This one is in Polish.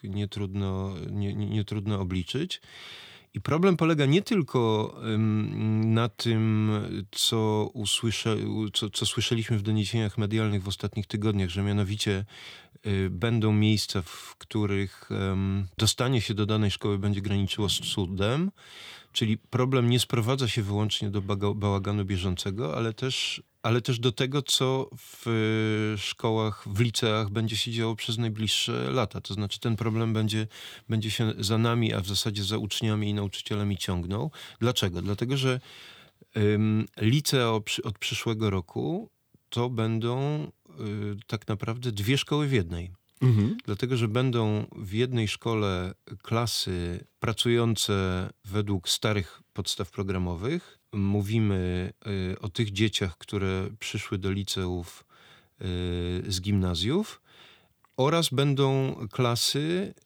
nie trudno obliczyć. I problem polega nie tylko na tym, co, usłysze, co, co słyszeliśmy w doniesieniach medialnych w ostatnich tygodniach, że mianowicie będą miejsca, w których dostanie się do danej szkoły będzie graniczyło z cudem. Czyli problem nie sprowadza się wyłącznie do bałaganu bieżącego, ale też, ale też do tego, co w szkołach, w liceach będzie się działo przez najbliższe lata. To znaczy ten problem będzie, będzie się za nami, a w zasadzie za uczniami i nauczycielami ciągnął. Dlaczego? Dlatego, że licea od przyszłego roku to będą tak naprawdę dwie szkoły w jednej. Mhm. Dlatego, że będą w jednej szkole klasy pracujące według starych podstaw programowych. Mówimy o tych dzieciach, które przyszły do liceów z gimnazjów. Oraz będą klasy